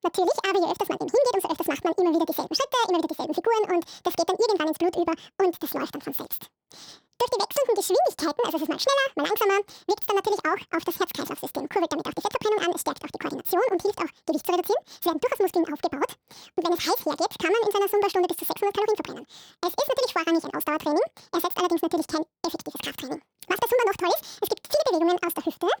Natürlich, aber je öfters man eben hingeht, umso öfters macht man immer wieder dieselben Schritte, immer wieder dieselben Figuren und das geht dann irgendwann ins Blut über und das läuft dann von selbst. Durch die wechselnden Geschwindigkeiten, also es ist mal schneller, mal langsamer, wirkt es dann natürlich auch auf das Herzkreislaufsystem, kurbelt damit auch die Fettverbrennung an, es stärkt auch die Koordination und hilft auch Gewicht zu reduzieren. Es werden durchaus Muskeln aufgebaut. Und wenn es heiß hergeht, kann man in so einer Sumba-Stunde bis zu 600 Kalorien verbrennen. Es ist natürlich vorrangig ein Ausdauertraining, ersetzt allerdings natürlich kein effektives Krafttraining. Was bei Sumba noch toll ist, es gibt viele Bewegungen aus der Hüfte,